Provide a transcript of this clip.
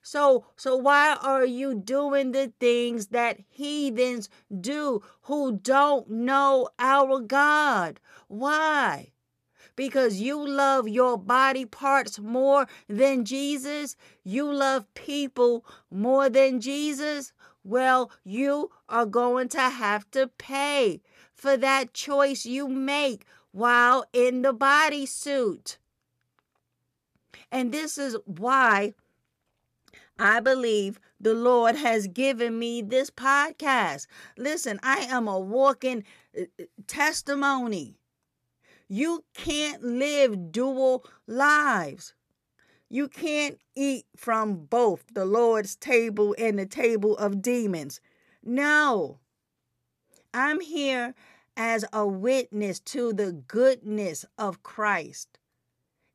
So, so why are you doing the things that heathens do who don't know our God? Why? Because you love your body parts more than Jesus, you love people more than Jesus. Well, you are going to have to pay for that choice you make. While in the bodysuit. And this is why I believe the Lord has given me this podcast. Listen, I am a walking testimony. You can't live dual lives, you can't eat from both the Lord's table and the table of demons. No, I'm here. As a witness to the goodness of Christ,